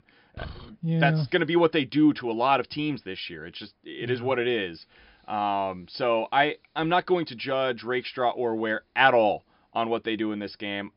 Yeah. That's gonna be what they do to a lot of teams this year. It's just it yeah. is what it is. um So I I'm not going to judge Rakestraw or where at all on what they do in this game.